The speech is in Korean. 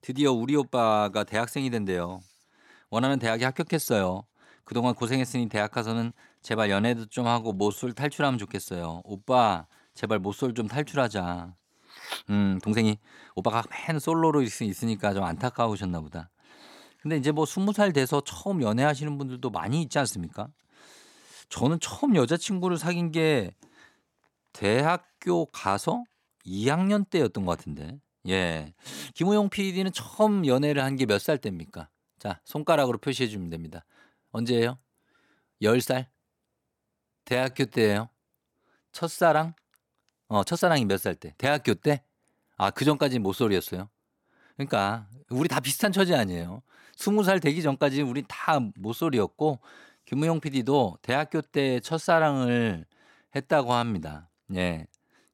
드디어 우리 오빠가 대학생이 된대요. 원하는 대학에 합격했어요. 그동안 고생했으니 대학 가서는 제발 연애도 좀 하고 모솔 탈출하면 좋겠어요. 오빠, 제발 모솔 좀 탈출하자. 음, 동생이 오빠가 맨 솔로로 있으니까 좀 안타까우셨나 보다. 근데 이제 뭐 20살 돼서 처음 연애하시는 분들도 많이 있지 않습니까? 저는 처음 여자친구를 사귄 게 대학교 가서 2학년 때였던 것 같은데. 예. 김우용 PD는 처음 연애를 한게몇살 때입니까? 자 손가락으로 표시해 주면 됩니다. 언제예요? 1 0살 대학교 때예요. 첫사랑 어 첫사랑이 몇살 때? 대학교 때? 아그 전까지 는 모쏠이었어요. 그러니까 우리 다 비슷한 처지 아니에요. 2 0살 되기 전까지 우리 다 모쏠이었고 김우영 PD도 대학교 때 첫사랑을 했다고 합니다. 예